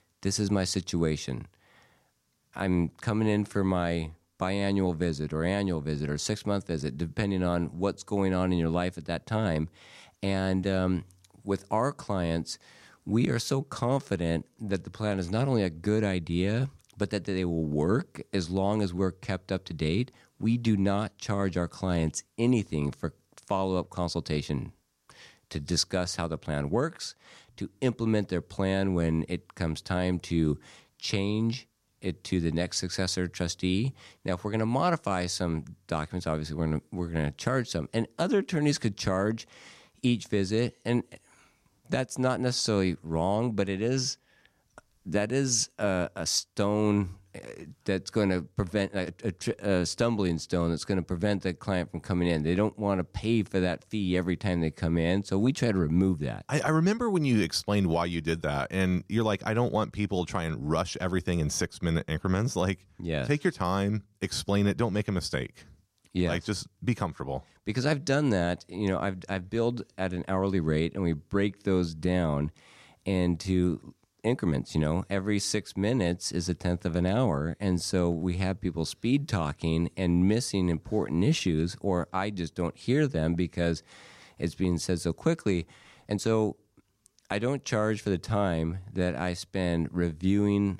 "This is my situation i 'm coming in for my biannual visit or annual visit or six month visit depending on what 's going on in your life at that time, and um, with our clients. We are so confident that the plan is not only a good idea, but that they will work as long as we're kept up to date. We do not charge our clients anything for follow-up consultation to discuss how the plan works, to implement their plan when it comes time to change it to the next successor trustee. Now, if we're going to modify some documents, obviously we're going to, we're going to charge some. And other attorneys could charge each visit and that's not necessarily wrong but it is that is a, a stone that's going to prevent a, a, a stumbling stone that's going to prevent the client from coming in they don't want to pay for that fee every time they come in so we try to remove that i, I remember when you explained why you did that and you're like i don't want people to try and rush everything in six minute increments like yes. take your time explain it don't make a mistake yeah. like just be comfortable because i've done that you know i've i build at an hourly rate and we break those down into increments you know every 6 minutes is a 10th of an hour and so we have people speed talking and missing important issues or i just don't hear them because it's being said so quickly and so i don't charge for the time that i spend reviewing